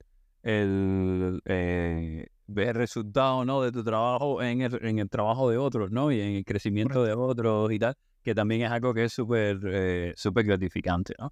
el, eh, ves el resultado no de tu trabajo en el, en el trabajo de otros no y en el crecimiento Correcto. de otros y tal que también es algo que es súper, eh, súper gratificante, ¿no?